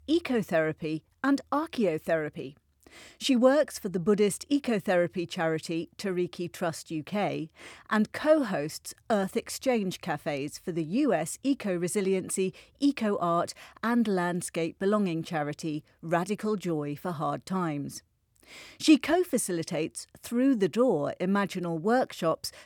ecotherapy and archaeotherapy. She works for the Buddhist ecotherapy charity Tariki Trust UK and co hosts earth exchange cafes for the US eco resiliency, eco art and landscape belonging charity Radical Joy for Hard Times. She co facilitates through the door imaginal workshops